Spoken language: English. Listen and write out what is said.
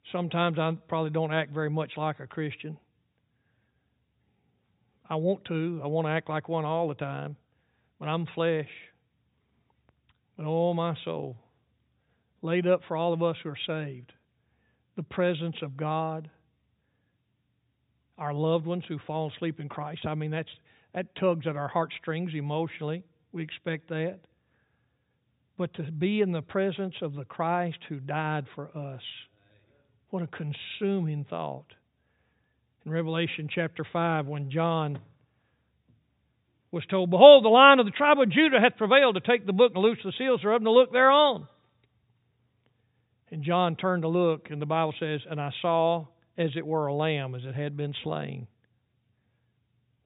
Sometimes I probably don't act very much like a Christian. I want to, I want to act like one all the time. When I'm flesh, when all oh, my soul laid up for all of us who are saved, the presence of God, our loved ones who fall asleep in Christ—I mean, that's that tugs at our heartstrings emotionally. We expect that, but to be in the presence of the Christ who died for us—what a consuming thought! In Revelation chapter five, when John. Was told, Behold, the lion of the tribe of Judah hath prevailed to take the book and loose the seals thereof and to look thereon. And John turned to look, and the Bible says, And I saw as it were a lamb as it had been slain.